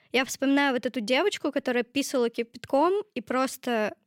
я вспоминаю вот эту девочку, которая писала кипятком и просто